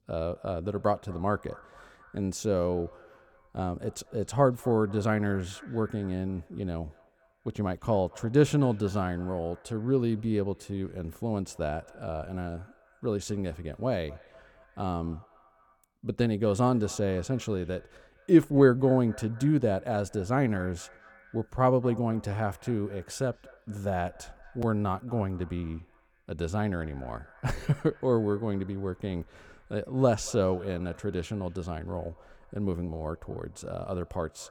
uh, uh, that are brought to the market, and so um, it's it's hard for designers working in you know what you might call traditional design role to really be able to influence that uh, in a really significant way um, but then he goes on to say essentially that if we're going to do that as designers we're probably going to have to accept that we're not going to be a designer anymore or we're going to be working less so in a traditional design role and moving more towards uh, other parts